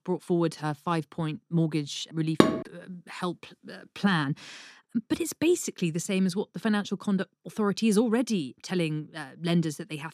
brought forward her five point mortgage relief. Help plan. But it's basically the same as what the Financial Conduct Authority is already telling uh, lenders that they